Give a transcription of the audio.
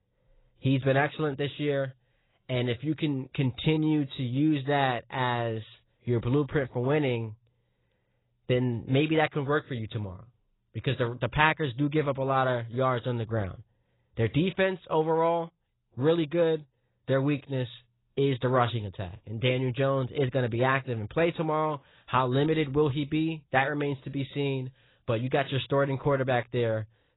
He's been excellent this year, and if you can continue to use that as your blueprint for winning, then maybe that can work for you tomorrow, because the, the Packers do give up a lot of yards on the ground. Their defense overall, really good. Their weakness. Is the rushing attack. And Daniel Jones is gonna be active and play tomorrow. How limited will he be? That remains to be seen. But you got your starting quarterback there.